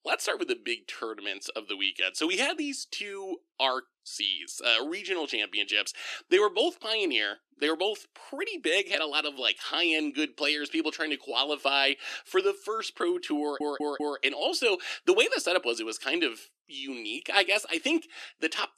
let's start with the big tournaments of the weekend. So we had the These two RCs, uh, regional championships. They were both pioneer. They were both pretty big, had a lot of like high end good players, people trying to qualify for the first pro tour. And also, the way the setup was, it was kind of. Unique, I guess. I think the top